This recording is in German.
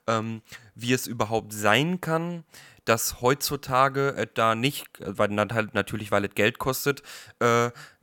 wie es überhaupt sein kann, dass heutzutage da nicht, weil dann halt natürlich, weil es Geld kostet. Äh,